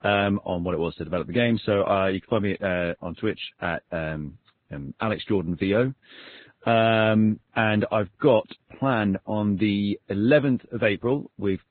um, on what it was to develop the game. So uh, you can find me uh, on Twitch at um, um, alexjordanvo um, and I've got planned on the 11th of April we've